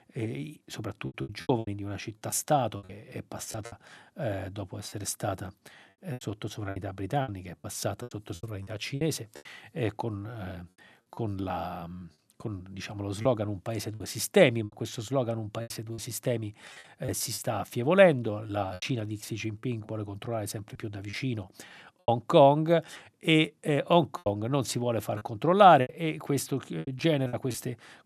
e soprattutto i giovani di una città-stato che è passata eh, dopo essere stata eh, sotto sovranità britannica, è passata sotto sovranità cinese, eh, con, eh, con la. Con diciamo, lo slogan un paese due sistemi, ma questo slogan un paese due sistemi eh, si sta affievolendo. La Cina di Xi Jinping vuole controllare sempre più da vicino Hong Kong e eh, Hong Kong non si vuole far controllare e questo eh, genera queste,